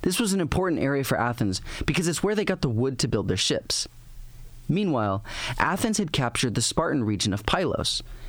This was an important area for Athens because it's where they got the wood to build their ships. Meanwhile, Athens had captured the Spartan region of Pylos,